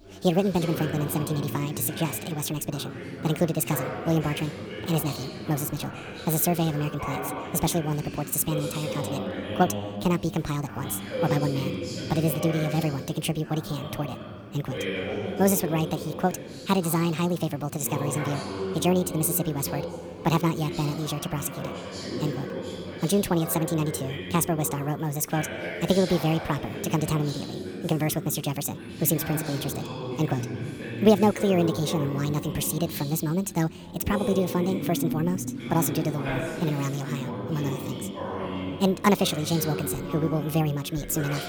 He had written Benjamin Franklin in 1785 to suggest a Western expedition that included his cousin, William Bartrand, and his nephew, Moses Mitchell, as a survey of American plants. Especially one that purports to span the entire continent quote, cannot be compiled at once or by one man, but it is the duty of everyone to contribute what he can toward it. End quote. Moses would write that he quote, had a design highly favorable to discoveries in view, a journey to the Mississippi westward, but have not yet been at leisure to prosecute it. End quote. On June twentieth, seventeen ninety-two, Caspar Wistar wrote Moses. Quote, I think it would be very proper to come to town immediately and converse with Mr Jefferson who seems principally interested." End quote. We have no clear indication on why nothing proceeded from this moment though it's probably due to funding first and foremost but also due to the war in and around the Ohio among other things. And unofficially James Wilkinson who we will very much meet soon enough